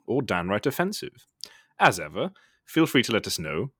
or downright offensive. As ever, feel free to let us know,